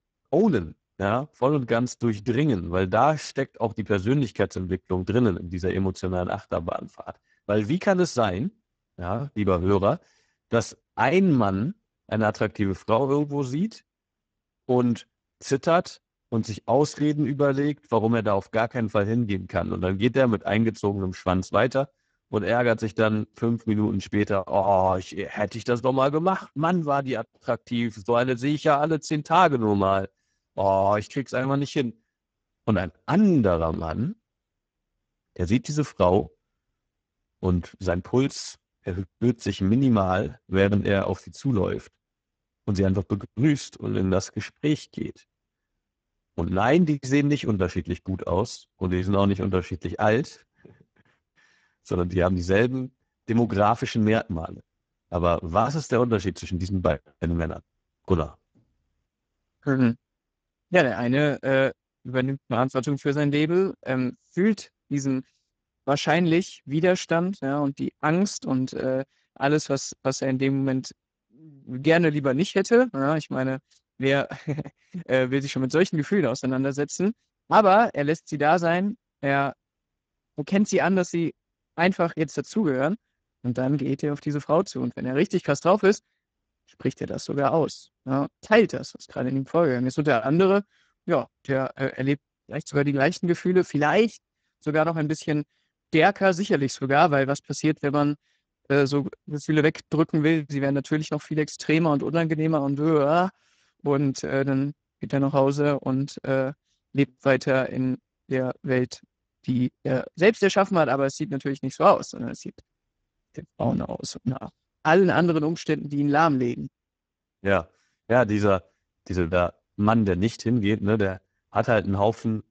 ownen, ja, voll und ganz durchdringen, weil da steckt auch die Persönlichkeitsentwicklung drinnen in dieser emotionalen Achterbahnfahrt. Weil wie kann es sein, ja, lieber Hörer, dass ein Mann eine attraktive Frau irgendwo sieht und zittert? Und sich Ausreden überlegt, warum er da auf gar keinen Fall hingehen kann. Und dann geht er mit eingezogenem Schwanz weiter und ärgert sich dann fünf Minuten später. Oh, ich, hätte ich das doch mal gemacht. Mann, war die attraktiv. So eine sehe ich ja alle zehn Tage nur mal. Oh, ich krieg's einfach nicht hin. Und ein anderer Mann, der sieht diese Frau und sein Puls erhöht sich minimal, während er auf sie zuläuft und sie einfach begrüßt und in das Gespräch geht. Und nein, die sehen nicht unterschiedlich gut aus und die sind auch nicht unterschiedlich alt, sondern die haben dieselben demografischen Merkmale. Aber was ist der Unterschied zwischen diesen beiden Männern? Gunnar. Ja, der eine äh, übernimmt Verantwortung für sein Leben, ähm, fühlt diesen wahrscheinlich Widerstand ja, und die Angst und äh, alles, was, was er in dem Moment gerne lieber nicht hätte. Ja, ich meine. Wer äh, will sich schon mit solchen Gefühlen auseinandersetzen? Aber er lässt sie da sein, er kennt sie an, dass sie einfach jetzt dazugehören. Und dann geht er auf diese Frau zu. Und wenn er richtig krass drauf ist, spricht er das sogar aus. Ja, teilt das, was gerade in ihm vorgegangen ist. Und der andere, ja, der äh, erlebt vielleicht sogar die gleichen Gefühle, vielleicht sogar noch ein bisschen stärker, sicherlich sogar, weil was passiert, wenn man äh, so Gefühle wegdrücken will, sie werden natürlich noch viel extremer und unangenehmer und äh, und äh, dann geht er nach Hause und äh, lebt weiter in der Welt, die er selbst erschaffen hat, aber es sieht natürlich nicht so aus, sondern es sieht den Frauen aus und nach allen anderen Umständen, die ihn lahmlegen. Ja, ja, dieser, dieser Mann, der nicht hingeht, ne, der hat halt einen Haufen